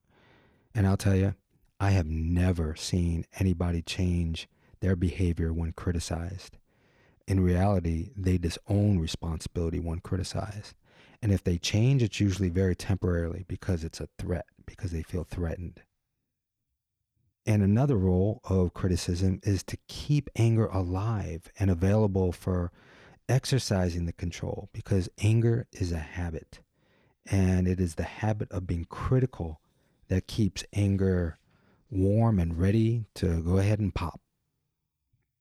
And I'll tell you, I have never seen anybody change their behavior when criticized. In reality, they disown responsibility when criticized. And if they change, it's usually very temporarily because it's a threat, because they feel threatened. And another role of criticism is to keep anger alive and available for exercising the control because anger is a habit and it is the habit of being critical that keeps anger warm and ready to go ahead and pop.